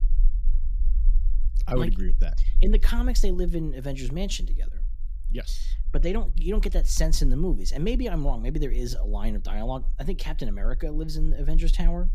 I would like, agree with that. In the comics, they live in Avengers Mansion together yes but they don't you don't get that sense in the movies and maybe i'm wrong maybe there is a line of dialogue i think captain america lives in avengers tower